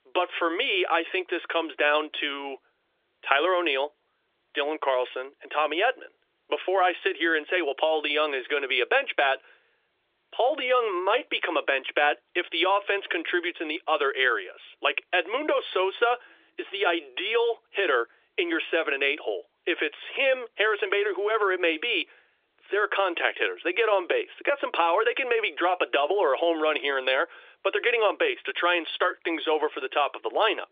But for me, I think this comes down to Tyler O'Neill, Dylan Carlson, and Tommy Edmond. Before I sit here and say, well, Paul DeYoung is going to be a bench bat, Paul DeYoung might become a bench bat if the offense contributes in the other areas. Like Edmundo Sosa is the ideal hitter in your seven and eight hole. If it's him, Harrison Bader, whoever it may be, they're contact hitters. They get on base. They got some power. They can maybe drop a double or a home run here and there, but they're getting on base to try and start things over for the top of the lineup.